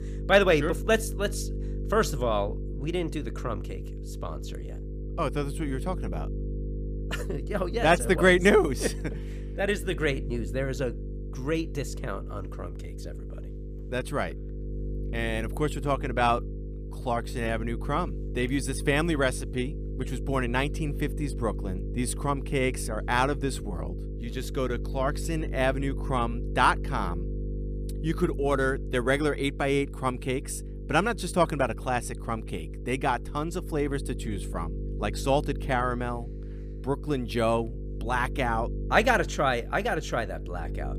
By the way, sure. let's, let's – first of all, we didn't do the crumb cake sponsor yet. Oh, I thought that's what you were talking about. oh, yeah. That's there, the great news. that is the great news. There is a great discount on crumb cakes, everybody. That's right. And, of course, we're talking about Clarkson Avenue Crumb. They've used this family recipe which was born in 1950s Brooklyn. These crumb cakes are out of this world. You just go to Clarkson Crumb.com. You could order their regular 8x8 crumb cakes, but I'm not just talking about a classic crumb cake. They got tons of flavors to choose from, like salted caramel, Brooklyn Joe, blackout. I got to try I got to try that blackout.